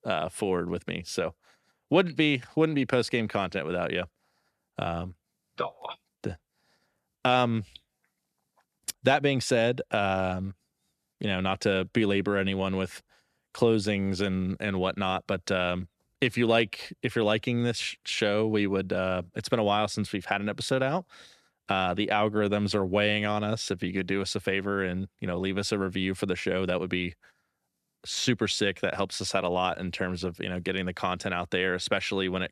uh, forward with me so wouldn't be wouldn't be post game content without you um' oh. Um that being said, um, you know, not to belabor anyone with closings and and whatnot, but um if you like if you're liking this show, we would uh it's been a while since we've had an episode out uh, the algorithms are weighing on us. If you could do us a favor and you know leave us a review for the show, that would be super sick that helps us out a lot in terms of you know getting the content out there, especially when